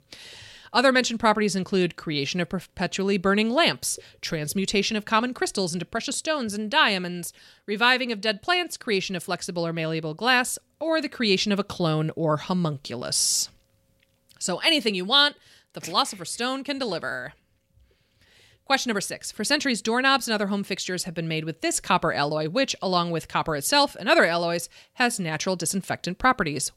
Other mentioned properties include creation of perpetually burning lamps, transmutation of common crystals into precious stones and diamonds, reviving of dead plants, creation of flexible or malleable glass, or the creation of a clone or homunculus. So, anything you want, the Philosopher's Stone can deliver. Question number six For centuries, doorknobs and other home fixtures have been made with this copper alloy, which, along with copper itself and other alloys, has natural disinfectant properties.